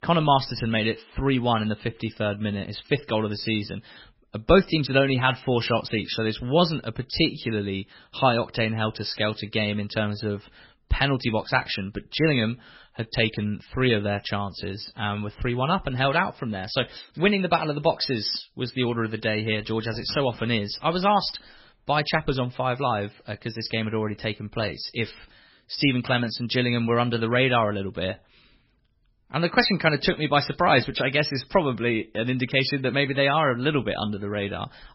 Connor Masterton made it 3-1 in the 53rd minute, his fifth goal of the season, both teams had only had four shots each, so this wasn't a particularly high octane, helter skelter game in terms of penalty box action. But Gillingham had taken three of their chances and were 3 1 up and held out from there. So winning the battle of the boxes was the order of the day here, George, as it so often is. I was asked by Chappers on Five Live, because uh, this game had already taken place, if Stephen Clements and Gillingham were under the radar a little bit and the question kind of took me by surprise which i guess is probably an indication that maybe they are a little bit under the radar